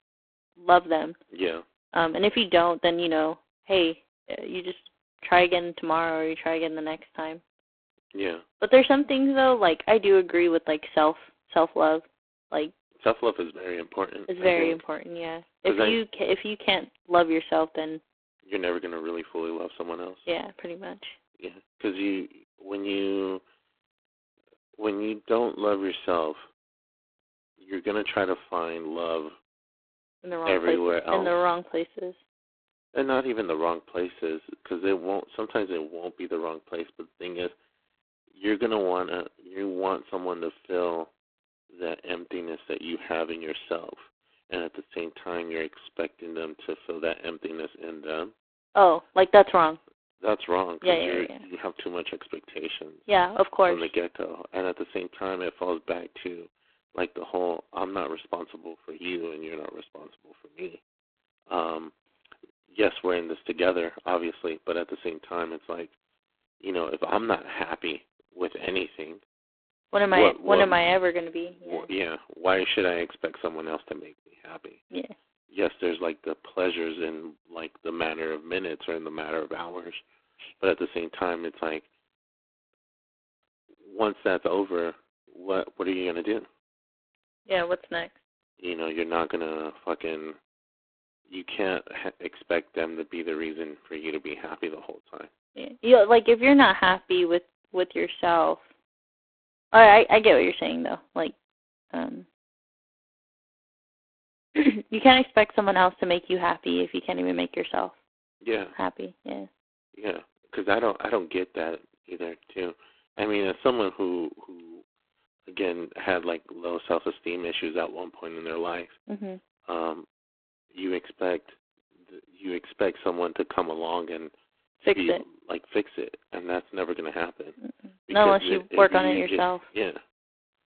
love them. Yeah. Um. And if you don't, then you know, hey, you just try again tomorrow or you try again the next time. Yeah. But there's some things though, like I do agree with like self self love. Like self love is very important. It's very I think. important, yeah. If you I, if you can't love yourself, then you're never gonna really fully love someone else. Yeah, pretty much. Yeah, because you when you when you don't love yourself you're gonna try to find love in the wrong everywhere else. in the wrong places and not even the wrong places because they won't sometimes it won't be the wrong place but the thing is you're gonna want you want someone to fill that emptiness that you have in yourself and at the same time you're expecting them to fill that emptiness in them oh like that's wrong that's wrong because yeah, yeah, yeah. you have too much expectations. Yeah, of course. From the get go, and at the same time, it falls back to like the whole "I'm not responsible for you, and you're not responsible for me." um Yes, we're in this together, obviously, but at the same time, it's like, you know, if I'm not happy with anything, when am what am I? When what am I ever going to be? Yeah. Wh- yeah. Why should I expect someone else to make me happy? Yeah. Yes, there's like the pleasures in like the matter of minutes or in the matter of hours, but at the same time, it's like once that's over, what what are you gonna do? Yeah, what's next? You know, you're not gonna fucking, you can't ha- expect them to be the reason for you to be happy the whole time. Yeah, you, Like if you're not happy with with yourself, oh, right, I I get what you're saying though. Like, um. You can't expect someone else to make you happy if you can't even make yourself. Yeah. Happy, yeah. Yeah, because I don't, I don't get that either. Too, I mean, as someone who, who again had like low self esteem issues at one point in their life, mm-hmm. um, you expect, th- you expect someone to come along and fix be, it, like fix it, and that's never gonna happen. Mm-hmm. Not because unless you it, work it, on you, it yourself. It, yeah.